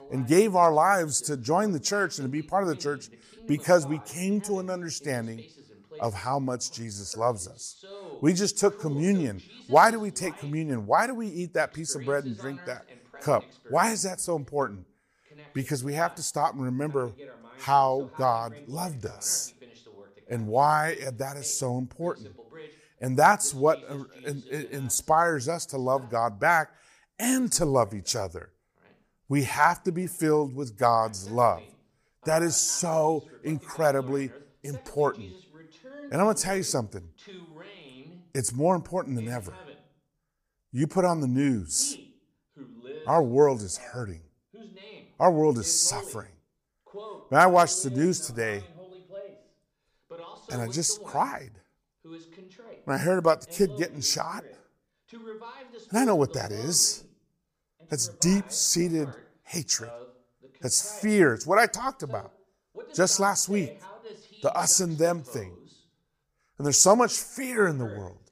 and gave our lives to join the church and to be part of the church because we came to an understanding of how much Jesus loves us. We just took communion. Why do we take communion? Why do we eat that piece of bread and drink that cup? Why is that so important? Because we have to stop and remember how God loved us and why that is so important. And that's what inspires us to love God back and to love each other. We have to be filled with God's love. That is so incredibly important. And I'm going to tell you something it's more important than ever. You put on the news, our world is hurting. Our world is suffering. When I watched the news today and I just cried. When I heard about the kid getting shot, and I know what that is. That's deep-seated hatred. That's fear. It's what I talked about just last week. The us and them thing. And there's so much fear in the world.